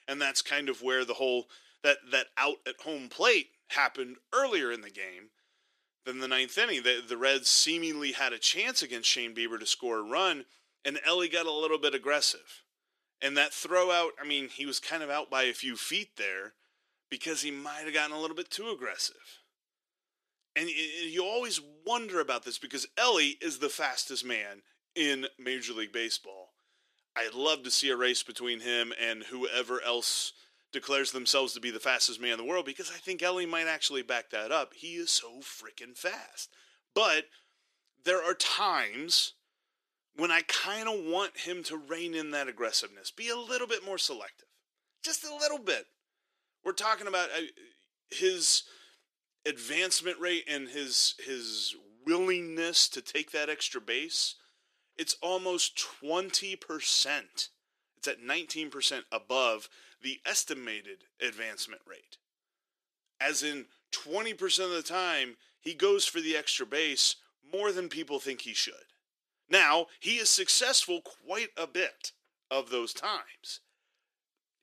and that's kind of where the whole that that out at home plate happened earlier in the game. Then the ninth inning, the the Reds seemingly had a chance against Shane Bieber to score a run, and Ellie got a little bit aggressive, and that throw out—I mean, he was kind of out by a few feet there, because he might have gotten a little bit too aggressive. And you always wonder about this because Ellie is the fastest man in Major League Baseball. I'd love to see a race between him and whoever else declares themselves to be the fastest man in the world because I think Ellie might actually back that up. He is so freaking fast. But there are times when I kind of want him to rein in that aggressiveness. Be a little bit more selective. Just a little bit. We're talking about his advancement rate and his his willingness to take that extra base. It's almost 20%. It's at 19% above the estimated advancement rate. As in 20% of the time, he goes for the extra base more than people think he should. Now, he is successful quite a bit of those times.